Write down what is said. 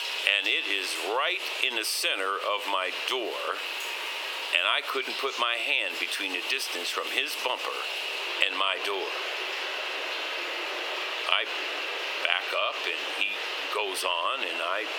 and it is right in the center of my door, and I couldn't put my hand between the distance from his bumper and my door. I back up, and he goes on, and I